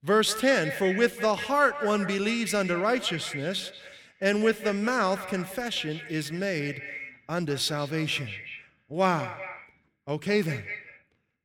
Verse 10, for with the heart one believes unto righteousness, and with the mouth confession is made unto salvation. Wow. Okay then.